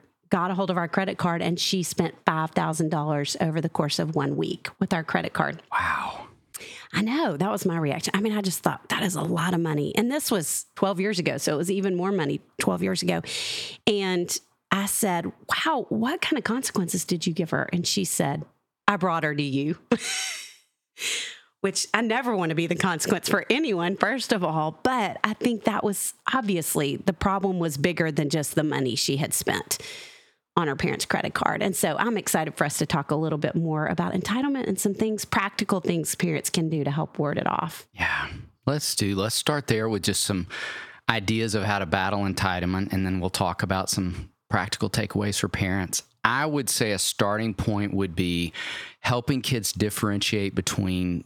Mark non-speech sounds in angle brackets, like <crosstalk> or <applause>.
got a hold of our credit card and she spent $5,000 over the course of one week with our credit card. Wow. I know that was my reaction. I mean, I just thought that is a lot of money. And this was 12 years ago. So it was even more money 12 years ago. And I said, Wow, what kind of consequences did you give her? And she said, I brought her to you, <laughs> which I never want to be the consequence for anyone, first of all. But I think that was obviously the problem was bigger than just the money she had spent. Our parents' credit card, and so I'm excited for us to talk a little bit more about entitlement and some things practical things parents can do to help ward it off. Yeah, let's do let's start there with just some ideas of how to battle entitlement, and then we'll talk about some practical takeaways for parents. I would say a starting point would be helping kids differentiate between